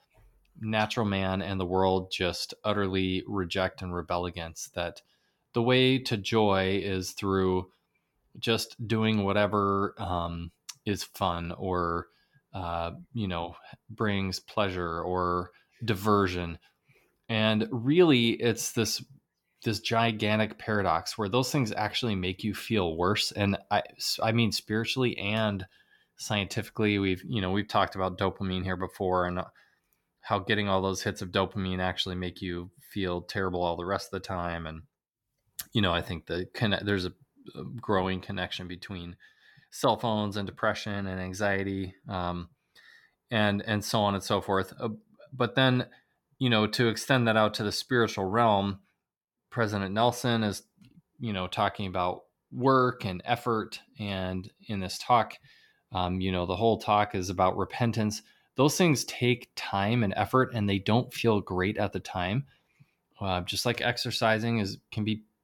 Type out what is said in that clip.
natural man and the world just utterly reject and rebel against. That the way to joy is through just doing whatever um, is fun or uh, you know, brings pleasure or diversion, and really, it's this this gigantic paradox where those things actually make you feel worse. And I, I mean, spiritually and scientifically, we've you know we've talked about dopamine here before, and how getting all those hits of dopamine actually make you feel terrible all the rest of the time. And you know, I think the connect there's a growing connection between. Cell phones and depression and anxiety, um, and and so on and so forth. Uh, but then, you know, to extend that out to the spiritual realm, President Nelson is, you know, talking about work and effort. And in this talk, um, you know, the whole talk is about repentance. Those things take time and effort, and they don't feel great at the time. Uh, just like exercising is can be